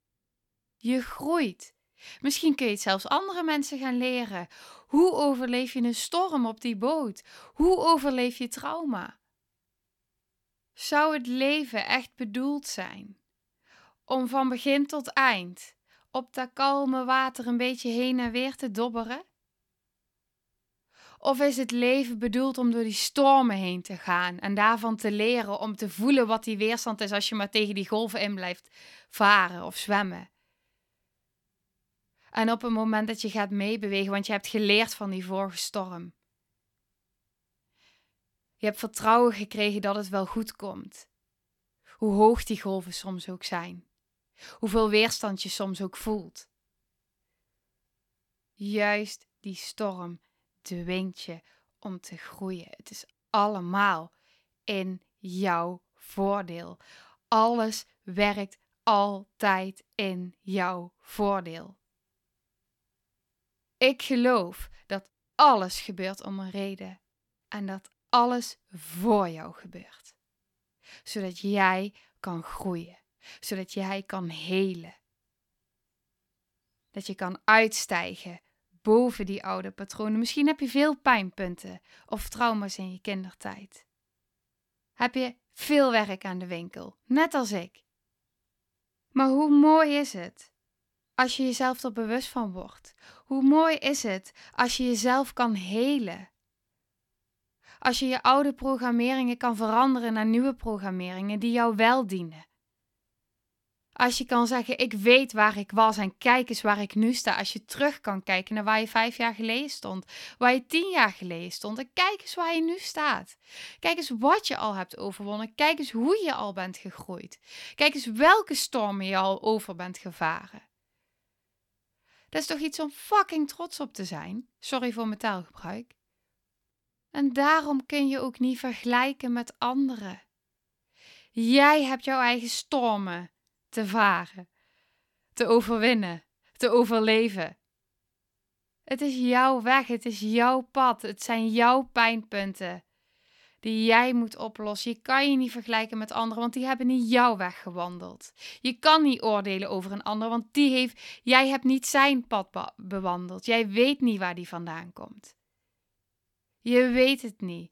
Je groeit. Misschien kun je het zelfs andere mensen gaan leren. Hoe overleef je een storm op die boot? Hoe overleef je trauma? Zou het leven echt bedoeld zijn om van begin tot eind op dat kalme water een beetje heen en weer te dobberen? Of is het leven bedoeld om door die stormen heen te gaan en daarvan te leren om te voelen wat die weerstand is als je maar tegen die golven in blijft varen of zwemmen? En op een moment dat je gaat meebewegen, want je hebt geleerd van die vorige storm. Je hebt vertrouwen gekregen dat het wel goed komt. Hoe hoog die golven soms ook zijn, hoeveel weerstand je soms ook voelt. Juist die storm. Dwingt je om te groeien. Het is allemaal in jouw voordeel. Alles werkt altijd in jouw voordeel. Ik geloof dat alles gebeurt om een reden, en dat alles voor jou gebeurt, zodat jij kan groeien, zodat jij kan helen. Dat je kan uitstijgen. Boven die oude patronen. Misschien heb je veel pijnpunten of trauma's in je kindertijd. Heb je veel werk aan de winkel, net als ik. Maar hoe mooi is het als je jezelf er bewust van wordt? Hoe mooi is het als je jezelf kan helen? Als je je oude programmeringen kan veranderen naar nieuwe programmeringen die jou wel dienen. Als je kan zeggen, ik weet waar ik was en kijk eens waar ik nu sta. Als je terug kan kijken naar waar je vijf jaar geleden stond, waar je tien jaar geleden stond en kijk eens waar je nu staat. Kijk eens wat je al hebt overwonnen. Kijk eens hoe je al bent gegroeid. Kijk eens welke stormen je al over bent gevaren. Dat is toch iets om fucking trots op te zijn? Sorry voor mijn taalgebruik. En daarom kun je ook niet vergelijken met anderen. Jij hebt jouw eigen stormen. Te varen, te overwinnen, te overleven. Het is jouw weg, het is jouw pad, het zijn jouw pijnpunten die jij moet oplossen. Je kan je niet vergelijken met anderen, want die hebben niet jouw weg gewandeld. Je kan niet oordelen over een ander, want die heeft, jij hebt niet zijn pad bewandeld. Jij weet niet waar die vandaan komt. Je weet het niet.